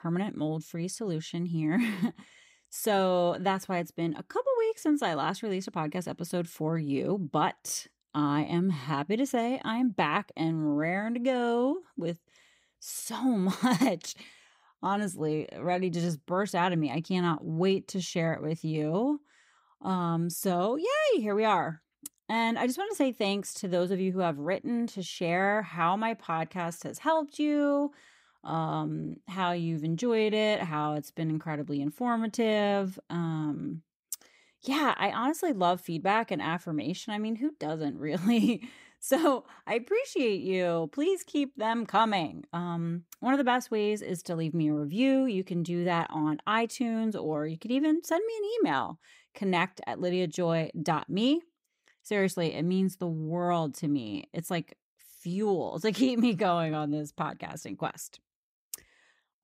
mold free solution here. so that's why it's been a couple weeks since I last released a podcast episode for you. But I am happy to say I'm back and raring to go with so much. honestly ready to just burst out of me i cannot wait to share it with you um so yay here we are and i just want to say thanks to those of you who have written to share how my podcast has helped you um how you've enjoyed it how it's been incredibly informative um yeah i honestly love feedback and affirmation i mean who doesn't really So I appreciate you. Please keep them coming. Um, one of the best ways is to leave me a review. You can do that on iTunes or you could even send me an email. Connect at lydiajoy.me. Seriously, it means the world to me. It's like fuel to keep me going on this podcasting quest.